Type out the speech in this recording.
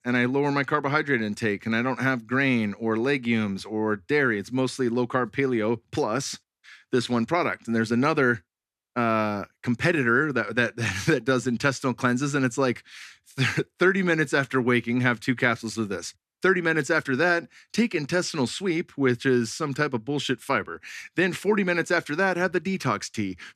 and I lower my carbohydrate intake, and I don't have grain or legumes or dairy. It's mostly low carb paleo plus. This one product, and there's another uh, competitor that that that does intestinal cleanses, and it's like, th- thirty minutes after waking, have two capsules of this. Thirty minutes after that, take intestinal sweep, which is some type of bullshit fiber. Then forty minutes after that, have the detox tea.